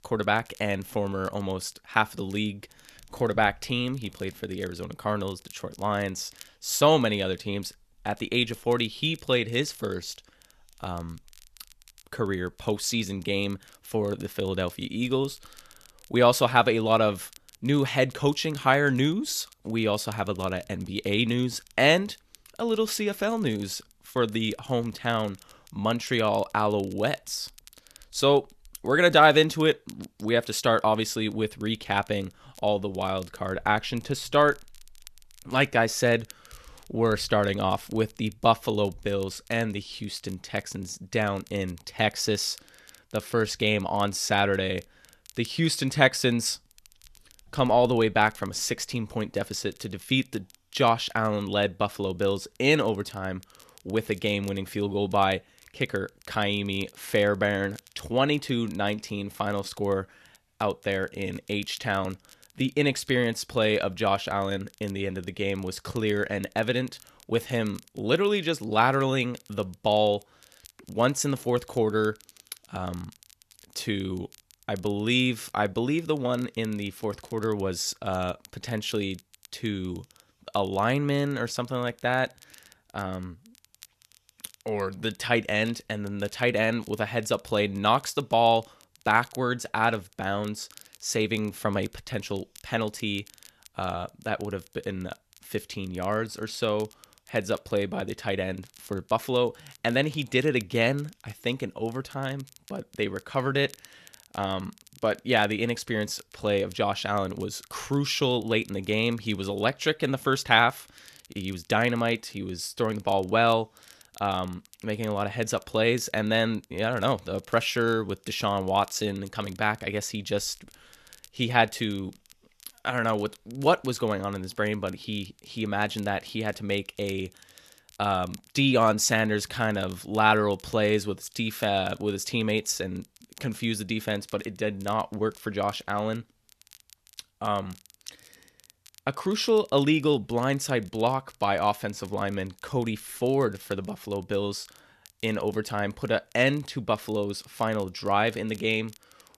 quarterback and former almost half of the league quarterback team. He played for the Arizona Cardinals, Detroit Lions, so many other teams. At the age of 40, he played his first um, career postseason game for the Philadelphia Eagles. We also have a lot of. New head coaching hire news. We also have a lot of NBA news and a little CFL news for the hometown Montreal Alouettes. So we're going to dive into it. We have to start, obviously, with recapping all the wild card action. To start, like I said, we're starting off with the Buffalo Bills and the Houston Texans down in Texas. The first game on Saturday, the Houston Texans. Come all the way back from a 16 point deficit to defeat the Josh Allen led Buffalo Bills in overtime with a game winning field goal by kicker Kaimi Fairbairn. 22 19 final score out there in H Town. The inexperienced play of Josh Allen in the end of the game was clear and evident with him literally just lateraling the ball once in the fourth quarter um, to. I believe I believe the one in the fourth quarter was uh, potentially to a lineman or something like that um, or the tight end and then the tight end with a heads up play knocks the ball backwards out of bounds saving from a potential penalty uh, that would have been 15 yards or so heads up play by the tight end for Buffalo and then he did it again, I think in overtime, but they recovered it. Um, but yeah the inexperienced play of josh allen was crucial late in the game he was electric in the first half he was dynamite he was throwing the ball well um, making a lot of heads up plays and then yeah, i don't know the pressure with deshaun watson and coming back i guess he just he had to i don't know what what was going on in his brain but he, he imagined that he had to make a um, dion sanders kind of lateral plays with his, team, uh, with his teammates and confuse the defense but it did not work for Josh Allen. Um a crucial illegal blindside block by offensive lineman Cody Ford for the Buffalo Bills in overtime put an end to Buffalo's final drive in the game,